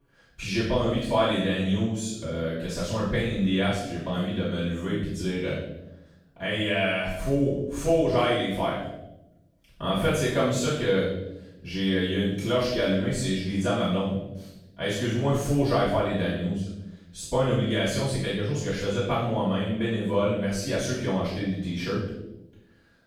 Puis j'ai pas envie de faire les Daniels, euh, que ça soit un pain in the ass. Puis j'ai pas envie de me lever et dire. Euh, Hey, euh, faut, faut j'aille les faire. En fait, c'est comme ça que il euh, y a une cloche qui est allumée c'est, je l'ai dit à ma blonde. Hey, excuse-moi, faut que j'aille faire les Dan News. C'est pas une obligation, c'est quelque chose que je faisais par moi-même, bénévole. Merci à ceux qui ont acheté des t-shirts.